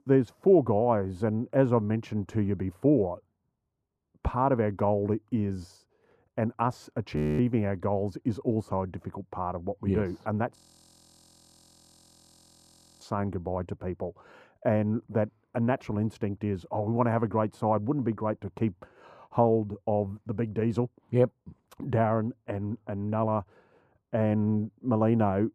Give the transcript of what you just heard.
there's four guys. And as I mentioned to you before, part of our goal is, and us achieving our goals is also a difficult part of what we yes. do. And that's saying goodbye to people. And that a natural instinct is, oh, we want to have a great side. Wouldn't it be great to keep hold of the big diesel? Yep. Darren and, and Nulla and Molino,